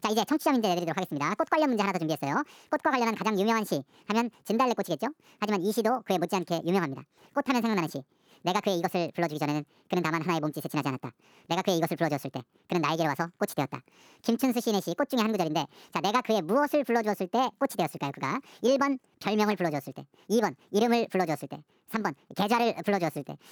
자, 이제 청취자 문제 내드리도록 하겠습니다. 꽃 관련 문제 하나 더 준비했어요. 꽃과 관련한 가장 유명한 시 하면 진달래 꽃이겠죠? 하지만 이 시도 그에 못지않게 유명합니다. 꽃 하면 생각나는 시. 내가 그의 이것을 불러주기 전에는 그는 다만 하나의 몸짓에 지나지 않았다. 내가 그의 이것을 불러주었을 때, 그는 나에게로 와서 꽃이 되었다. 김춘수 시인의 시꽃중에한 구절인데, 자, 내가 그의 무엇을 불러주었을 때 꽃이 되었을까요? 그가 1번 별명을 불러주었을 때, 2번 이름을 불러주었을 때, 3번 계좌를 불러주었을 때.